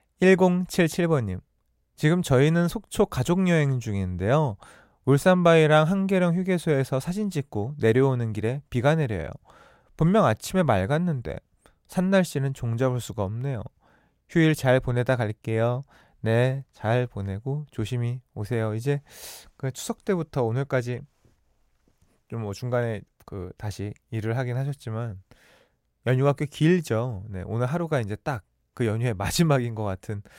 1077번님. 지금 저희는 속초 가족여행 중인데요. 울산바이랑 한계령 휴게소에서 사진 찍고 내려오는 길에 비가 내려요. 분명 아침에 맑았는데, 산날씨는 종잡을 수가 없네요. 휴일 잘 보내다 갈게요. 네잘 보내고 조심히 오세요. 이제 추석 때부터 오늘까지 좀뭐 중간에 그 다시 일을 하긴 하셨지만 연휴가 꽤 길죠. 네 오늘 하루가 이제 딱그 연휴의 마지막인 것 같은